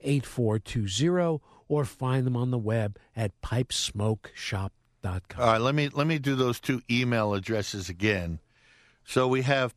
9878420 or find them on the web at pipesmokeshop.com. All right, let me let me do those two email addresses again. So we have